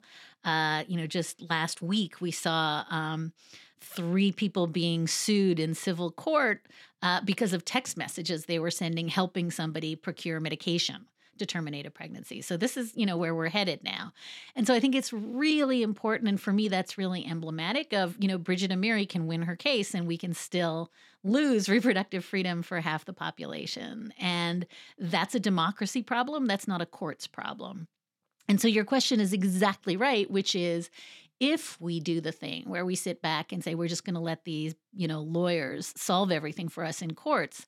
Uh, you know, just last week we saw um, three people being sued in civil court uh, because of text messages they were sending, helping somebody procure medication. To terminate a pregnancy. So this is, you know, where we're headed now. And so I think it's really important. And for me, that's really emblematic of, you know, Bridget and Mary can win her case and we can still lose reproductive freedom for half the population. And that's a democracy problem. That's not a court's problem. And so your question is exactly right, which is, if we do the thing where we sit back and say we're just going to let these you know lawyers solve everything for us in courts